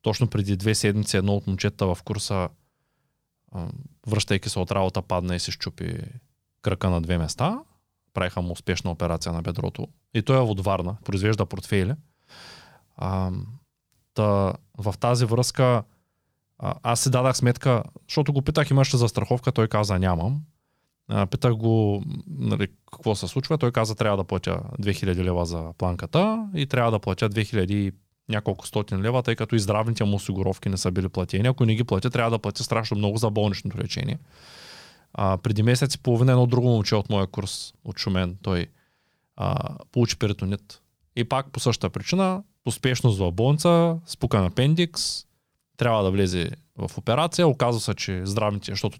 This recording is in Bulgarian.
Точно преди две седмици едно от момчета в курса, а, връщайки се от работа, падна и се щупи кръка на две места. правиха му успешна операция на бедрото. И той е отварна, произвежда портфели. А, та, в тази връзка. Аз си дадах сметка, защото го питах имаше ли за страховка, той каза нямам. Питах го нали, какво се случва, той каза трябва да платя 2000 лева за планката и трябва да платя 2000 и няколко стотин лева, тъй като и здравните му осигуровки не са били платени. Ако не ги платя, трябва да платя страшно много за болничното лечение. А, преди месец и половина едно друго момче от моя курс, от Шумен, той а, получи перитонит. И пак по същата причина, успешно за болница, спукан апендикс трябва да влезе в операция. Оказва се, че здравните, защото